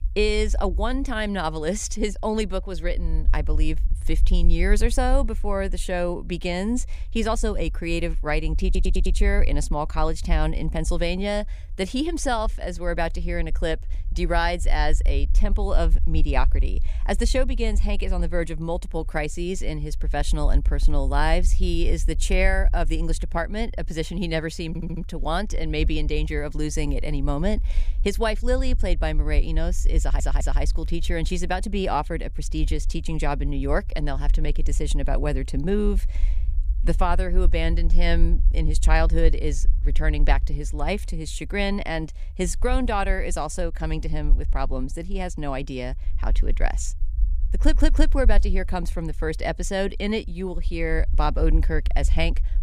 is a one time novelist. His only book was written, I believe, 15 years or so before the show begins. He's also a creative writing teacher in a small college town in Pennsylvania that he himself, as we're about to hear in a clip, derides as a temple of mediocrity. As the show begins, Hank is on the verge of multiple crises in his professional and personal lives. He is the chair of the English department, a position he never seemed to want and may be in danger of losing at any moment. His wife, Lily, played by Mireille Enos, is a high school teacher. And she's about to be offered a prestigious teaching job in New York, and they'll have to make a decision about whether to move. The father who abandoned him in his childhood is returning back to his life to his chagrin, and his grown daughter is also coming to him with problems that he has no idea how to address. The clip we're about to hear comes from the first episode. In it, you will hear Bob Odenkirk as Hank